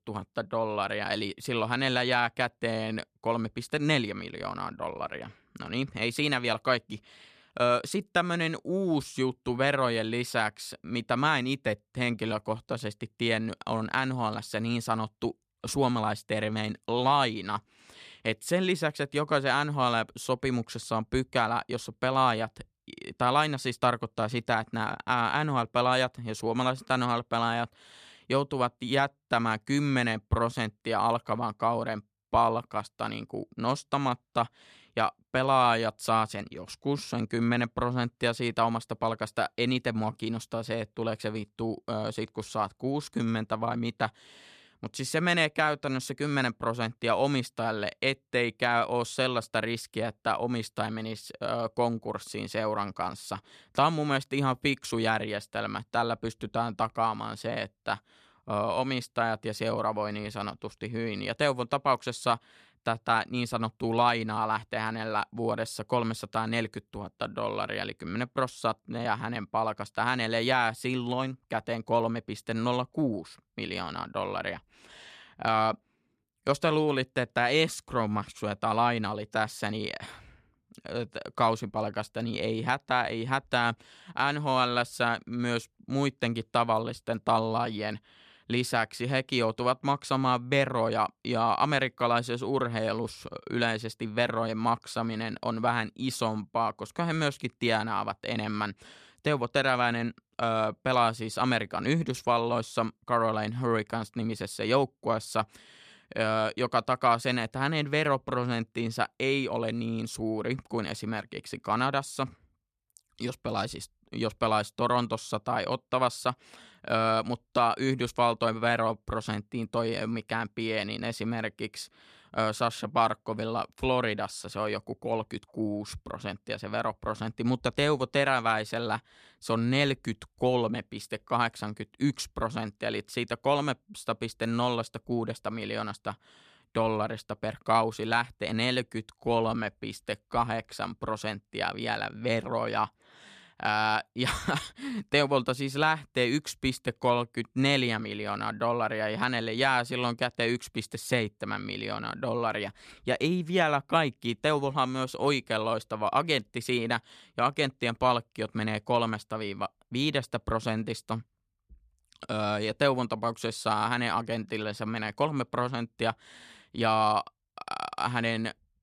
000 dollaria, eli silloin hänellä jää käteen 3,4 miljoonaa dollaria. No niin, ei siinä vielä kaikki. Sitten tämmöinen uusi juttu verojen lisäksi, mitä mä en itse henkilökohtaisesti tiennyt, on NHLssä niin sanottu suomalaisterveen laina. Sen lisäksi, että jokaisen NHL-sopimuksessa on pykälä, jossa pelaajat, tai laina siis tarkoittaa sitä, että nämä NHL-pelaajat ja suomalaiset NHL-pelaajat joutuvat jättämään 10 prosenttia alkavan kauden palkasta niin kuin nostamatta – pelaajat saa sen joskus sen 10 prosenttia siitä omasta palkasta. Eniten mua kiinnostaa se, että tuleeko se vittu siitä, kun saat 60 vai mitä. Mutta siis se menee käytännössä 10 prosenttia omistajalle, ettei ole sellaista riskiä, että omistaja menisi konkurssiin seuran kanssa. Tämä on mun mielestä ihan fiksu järjestelmä. Tällä pystytään takaamaan se, että omistajat ja seura niin sanotusti hyvin. Ja Teuvon tapauksessa tätä niin sanottua lainaa lähtee hänellä vuodessa 340 000 dollaria, eli 10 prosenttia ja hänen palkasta. Hänelle jää silloin käteen 3,06 miljoonaa dollaria. Ää, jos te luulitte, että escrow tai laina oli tässä, niin kausipalkasta, niin ei hätää, ei hätää. NHLssä myös muidenkin tavallisten tallaajien lisäksi hekin joutuvat maksamaan veroja ja amerikkalaisessa urheilussa yleisesti verojen maksaminen on vähän isompaa, koska he myöskin tienaavat enemmän. Teuvo Teräväinen ö, pelaa siis Amerikan Yhdysvalloissa, Caroline Hurricanes nimisessä joukkuessa ö, joka takaa sen, että hänen veroprosenttinsa ei ole niin suuri kuin esimerkiksi Kanadassa, jos pelaisi jos pelaisi Torontossa tai Ottavassa, mutta Yhdysvaltojen veroprosenttiin toi ei ole mikään pieni. Esimerkiksi Sasha Barkovilla Floridassa se on joku 36 prosenttia se veroprosentti, mutta Teuvo Teräväisellä se on 43,81 prosenttia, eli siitä 3,06 miljoonasta dollarista per kausi lähtee 43,8 prosenttia vielä veroja. Ja Teuvolta siis lähtee 1,34 miljoonaa dollaria ja hänelle jää silloin käteen 1,7 miljoonaa dollaria. Ja ei vielä kaikki, Teuvolla on myös oikein loistava agentti siinä ja agenttien palkkiot menee 3-5 prosentista. Ja Teuvon tapauksessa hänen agentillensa menee 3 prosenttia ja hänen